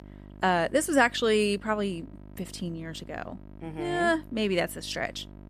uh, this was actually probably 15 years ago. Mm-hmm. Yeah, maybe that's a stretch.